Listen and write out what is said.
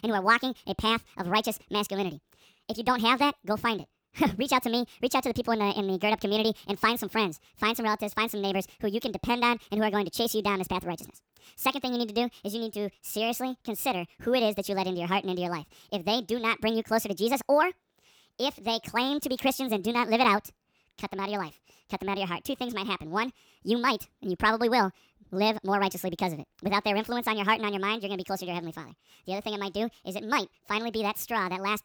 and who are walking a path of righteous masculinity if you don't have that go find it reach out to me reach out to the people in the in the gird up community and find some friends find some relatives find some neighbors who you can depend on and who are going to chase you down this path of righteousness Second thing you need to do is you need to seriously consider who it is that you let into your heart and into your life. If they do not bring you closer to Jesus, or if they claim to be Christians and do not live it out, cut them out of your life. Cut them out of your heart. Two things might happen. One, you might and you probably will live more righteously because of it without their influence on your heart and on your mind, you're going to be closer to your heavenly father. the other thing it might do is it might finally be that straw, that last